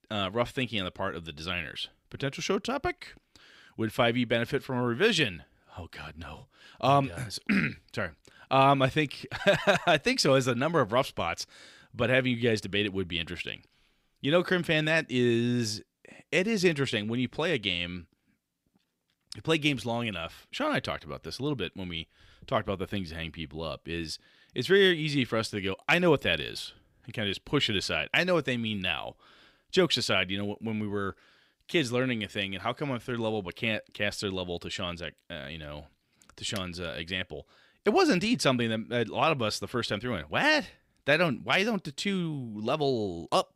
uh, rough thinking on the part of the designers potential show topic would 5e benefit from a revision oh god no it um sorry um I think I think so as a number of rough spots but having you guys debate it would be interesting you know crim fan that is it is interesting when you play a game, we play games long enough, Sean and I talked about this a little bit when we talked about the things that hang people up. Is it's very, very easy for us to go, I know what that is, and kind of just push it aside. I know what they mean now. Jokes aside, you know when we were kids learning a thing, and how come i third level but can't cast their level to Sean's, uh, you know, to Sean's uh, example? It was indeed something that a lot of us the first time through went, what? That don't? Why don't the two level up